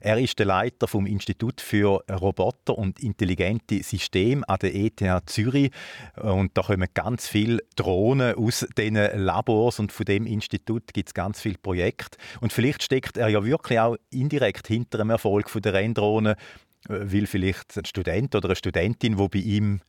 Er ist der Leiter vom Institut für Roboter und intelligente Systeme an der ETH Zürich. Und da kommen ganz viele Drohnen aus diesen Labors und von dem Institut gibt es ganz viele Projekte. Und vielleicht steckt er ja wirklich auch indirekt hinter dem Erfolg der Renndrohnen will vielleicht ein Student oder eine Studentin, wo bei ihm